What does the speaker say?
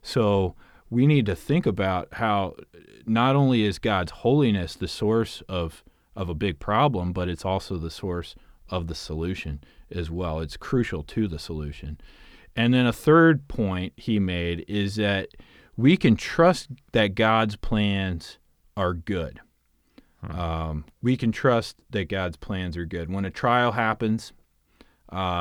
So we need to think about how not only is God's holiness the source of of a big problem but it's also the source of the solution as well. It's crucial to the solution. And then a third point he made is that we can trust that God's plans are good. Um, we can trust that God's plans are good. When a trial happens uh,